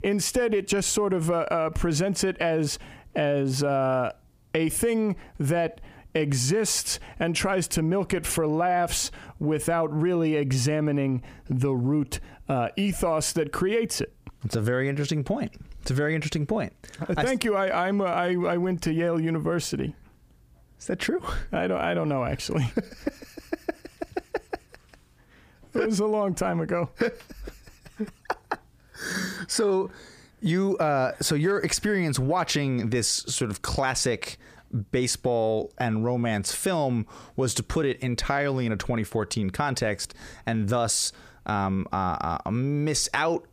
Instead, it just sort of uh, uh, presents it as, as uh, a thing that exists and tries to milk it for laughs without really examining the root uh, ethos that creates it. It's a very interesting point. It's a very interesting point. Thank I... you. I, I'm a, I, I went to Yale University. Is that true? I don't, I don't know, actually. it was a long time ago so you uh, so your experience watching this sort of classic baseball and romance film was to put it entirely in a 2014 context and thus um, uh, uh, miss out